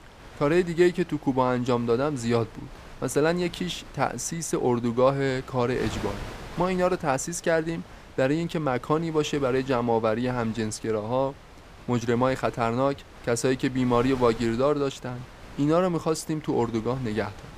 کاره دیگهی که تو کوبا انجام دادم زیاد بود مثلا یکیش تأسیس اردوگاه کار اجباری ما اینا رو تأسیس کردیم برای اینکه مکانی باشه برای جمعآوری همجنسگراها مجرمای خطرناک کسایی که بیماری واگیردار داشتن اینا رو میخواستیم تو اردوگاه نگه